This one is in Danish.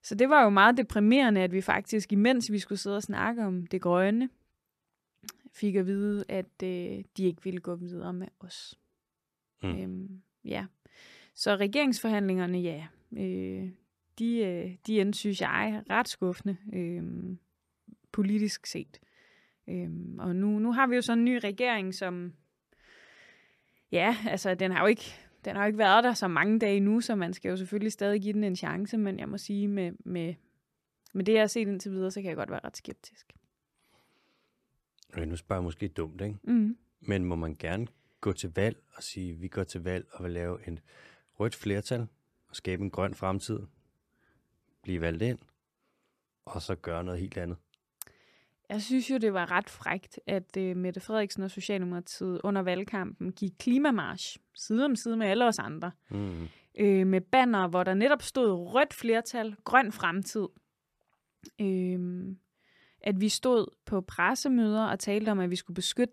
Så det var jo meget deprimerende, at vi faktisk imens vi skulle sidde og snakke om det grønne, fik at vide, at øh, de ikke ville gå videre med os. Mm. Øhm, yeah. Så regeringsforhandlingerne, ja, øh, de endte, øh, synes jeg, er ret skuffende øh, politisk set. Øhm, og nu, nu har vi jo sådan en ny regering, som... Ja, altså den har jo ikke, den har jo ikke været der så mange dage nu, så man skal jo selvfølgelig stadig give den en chance, men jeg må sige, med, med, med det, jeg har set indtil videre, så kan jeg godt være ret skeptisk. Okay, nu spørger jeg måske dumt, ikke? Mm-hmm. Men må man gerne gå til valg og sige, at vi går til valg og vil lave en rødt flertal, og skabe en grøn fremtid, blive valgt ind, og så gøre noget helt andet jeg synes jo, det var ret frækt, at uh, Mette Frederiksen og Socialdemokratiet under valgkampen gik klimamarsch side om side med alle os andre. Mm-hmm. Uh, med banner, hvor der netop stod rødt flertal, grøn fremtid. Uh, at vi stod på pressemøder og talte om, at vi skulle